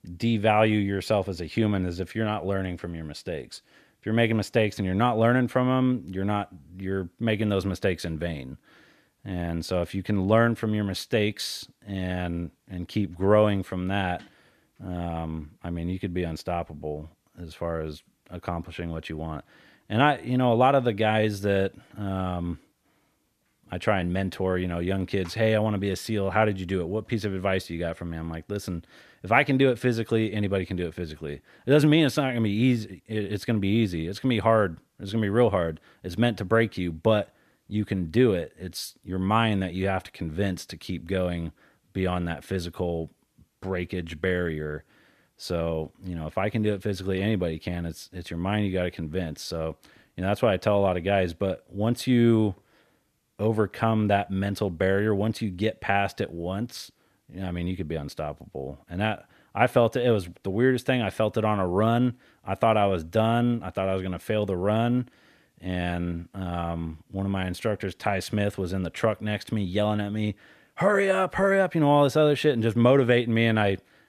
devalue yourself as a human is if you're not learning from your mistakes if you're making mistakes and you're not learning from them you're not you're making those mistakes in vain and so if you can learn from your mistakes and and keep growing from that um, I mean, you could be unstoppable as far as accomplishing what you want. And I, you know, a lot of the guys that um, I try and mentor, you know, young kids. Hey, I want to be a seal. How did you do it? What piece of advice do you got from me? I'm like, listen, if I can do it physically, anybody can do it physically. It doesn't mean it's not gonna be easy. It's gonna be easy. It's gonna be hard. It's gonna be real hard. It's meant to break you, but you can do it. It's your mind that you have to convince to keep going beyond that physical. Breakage barrier, so you know if I can do it physically, anybody can. It's it's your mind you got to convince. So you know that's why I tell a lot of guys. But once you overcome that mental barrier, once you get past it, once you know, I mean you could be unstoppable. And that I felt it. It was the weirdest thing. I felt it on a run. I thought I was done. I thought I was going to fail the run. And um, one of my instructors, Ty Smith, was in the truck next to me yelling at me. Hurry up, hurry up, you know, all this other shit, and just motivating me. And I, I